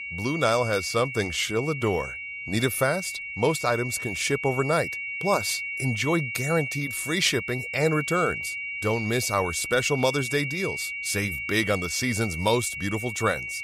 Blue Nile has something she'll adore. Need it fast? Most items can ship overnight. Plus, enjoy guaranteed free shipping and returns. Don't miss our special Mother's Day deals. Save big on the season's most beautiful trends.